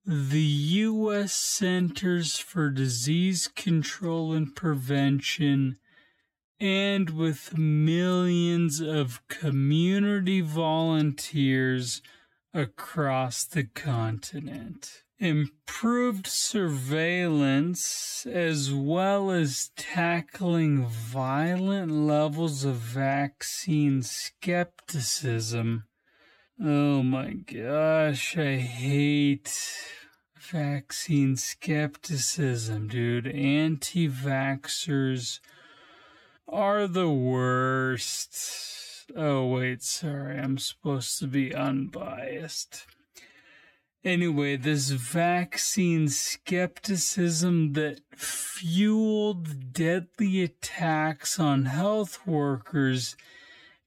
The US Centers for Disease Control and Prevention, and with millions of community volunteers across the continent. Improved surveillance, as well as tackling violent levels of vaccine skepticism. Oh my gosh, I hate vaccine skepticism, dude. Anti vaxxers are the worst. Oh, wait, sorry, I'm supposed to be unbiased. Anyway, this vaccine skepticism that fueled deadly attacks on health workers